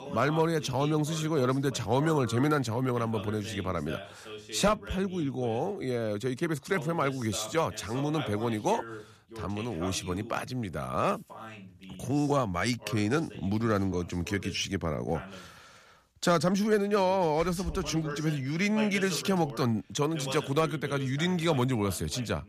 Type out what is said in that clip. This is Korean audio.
말머리에 좌우명 쓰시고 여러분들의 좌우명을 재미난 좌우명을 한번 보내주시기 바랍니다 샵8910예 저희 KBS 쿨래프에 말고 계시죠 장문은 100원이고 단문은 50원이 빠집니다 콩과 마이케이는 무르라는 거좀 기억해 주시기 바라고. 자, 잠시 후에는요, 어려서부터 중국집에서 유린기를 시켜 먹던, 저는 진짜 고등학교 때까지 유린기가 뭔지 몰랐어요, 진짜.